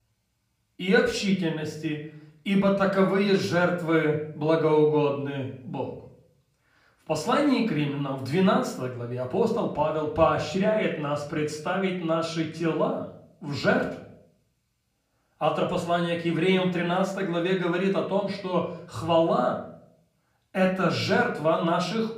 и общительности, ибо таковые жертвы благоугодны Богу». В послании к римлянам в 12 главе апостол Павел поощряет нас представить наши тела в жертву. Автор послания к евреям в 13 главе говорит о том, что хвала – это жертва наших